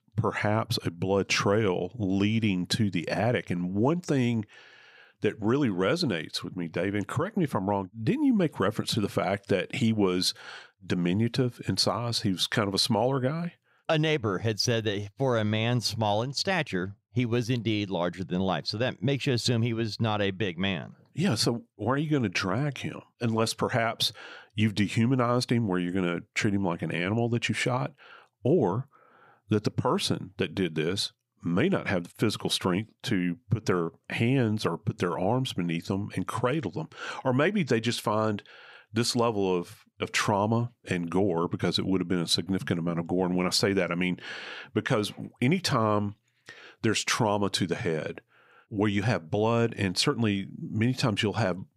perhaps a blood trail leading to the attic. And one thing that really resonates with me, Dave, and correct me if I'm wrong, didn't you make reference to the fact that he was diminutive in size? He was kind of a smaller guy. A neighbor had said that for a man small in stature, he was indeed larger than life. So that makes you assume he was not a big man. Yeah, so why are you going to drag him unless perhaps you've dehumanized him where you're going to treat him like an animal that you shot, or that the person that did this may not have the physical strength to put their hands or put their arms beneath them and cradle them? Or maybe they just find this level of, of trauma and gore because it would have been a significant amount of gore. And when I say that, I mean because anytime there's trauma to the head, where you have blood, and certainly many times you'll have